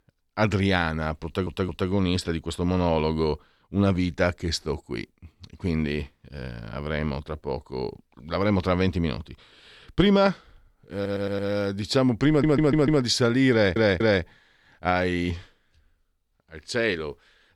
Adriana, protagonista di questo monologo Una vita che sto qui. Quindi l'avremo eh, tra poco, l'avremo tra 20 minuti. Prima, eh, diciamo, prima di salire ai, al cielo